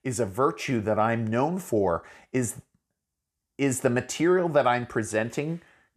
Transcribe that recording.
is a virtue that I'm known for, is, is the material that I'm presenting